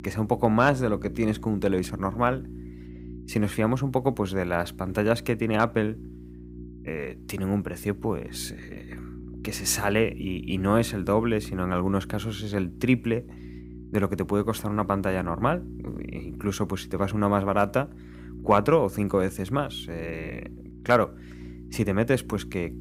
que sea un poco más de lo que tienes con un televisor normal si nos fiamos un poco pues de las pantallas que tiene Apple eh, tienen un precio pues eh, que se sale y, y no es el doble sino en algunos casos es el triple de lo que te puede costar una pantalla normal e incluso pues si te vas una más barata cuatro o cinco veces más eh, claro. Si te metes pues que,